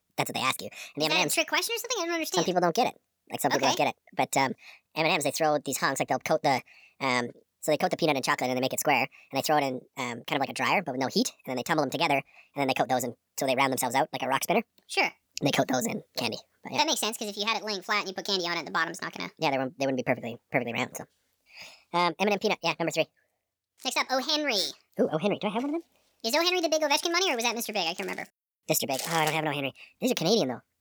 that's what they ask you. And the Is M&Ms, that a trick question or something? I don't understand. Some people don't get it. Like some okay. people don't get it. But um, M&Ms, they throw these honks, like they'll coat the, um, so they coat the peanut and chocolate and they make it square and they throw it in um, kind of like a dryer, but with no heat. And then they tumble them together and then they coat those. And so they round themselves out like a rock spinner. Sure. And they coat those in candy. But, yeah. that makes sense because if you had it laying flat and you put candy on it the bottom's not gonna yeah they, won't, they wouldn't be perfectly perfectly round so eminem um, M&M peanut yeah number three next up oh henry O'Henry. oh henry do i have one of them is O'Henry henry the big ovechkin money or was that mr big i can't remember mr big oh i don't have an oh henry these are canadian though